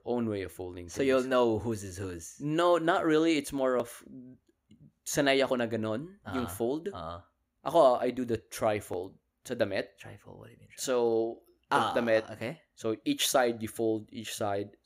own way of folding So things. you'll know whose is whose. No, not really. It's more of... Sanaya ko na yung fold. Ako, I do the trifold So sa damit. what do you mean? Tri-fold? So, uh-huh. the met, Okay. So each side, you fold each side.